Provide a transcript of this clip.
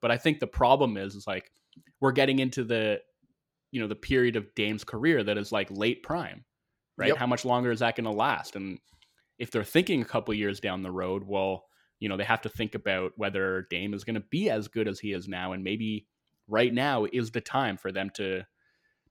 But I think the problem is, is like we're getting into the you know the period of Dame's career that is like late prime, right? Yep. How much longer is that going to last? And if they're thinking a couple years down the road, well, you know they have to think about whether Dame is going to be as good as he is now. And maybe right now is the time for them to